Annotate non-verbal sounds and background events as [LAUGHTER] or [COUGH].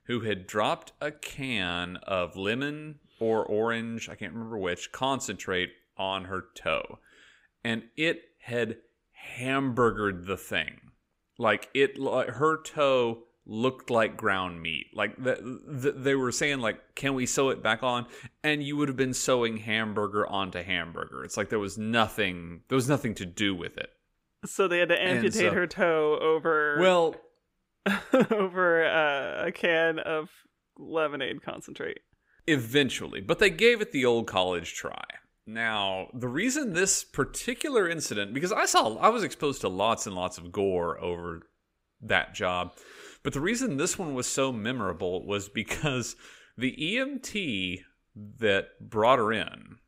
who had dropped a can of lemon or orange i can't remember which concentrate on her toe and it had hamburgered the thing like it like, her toe looked like ground meat like the, the, they were saying like can we sew it back on and you would have been sewing hamburger onto hamburger it's like there was nothing there was nothing to do with it so they had to amputate so, her toe over well [LAUGHS] over uh, a can of lemonade concentrate. Eventually, but they gave it the old college try. Now, the reason this particular incident, because I saw, I was exposed to lots and lots of gore over that job, but the reason this one was so memorable was because the EMT that brought her in,